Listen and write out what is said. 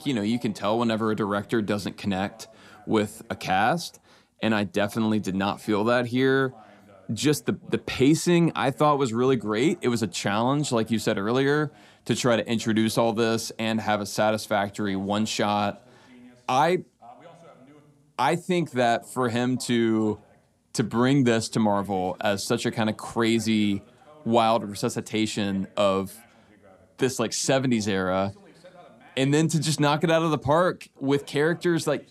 you know you can tell whenever a director doesn't connect with a cast and i definitely did not feel that here just the, the pacing i thought was really great it was a challenge like you said earlier to try to introduce all this and have a satisfactory one shot i i think that for him to to bring this to marvel as such a kind of crazy Wild resuscitation of this like 70s era. And then to just knock it out of the park with characters like,